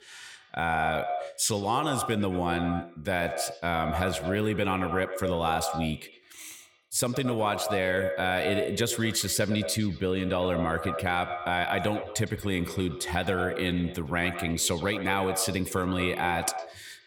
Uh Solana's been the one that um, has really been on a rip for the last week. Something to watch there. Uh, it, it just reached a seventy-two billion dollar market cap. I, I don't typically include tether in the rankings, so right now it's sitting firmly at